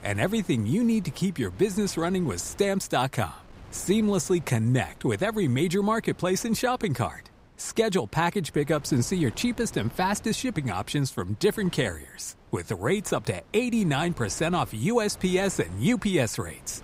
and everything you need to keep your business running with Stamps.com seamlessly connect with every major marketplace and shopping cart. Schedule package pickups and see your cheapest and fastest shipping options from different carriers. With rates up to 89% off USPS and UPS rates.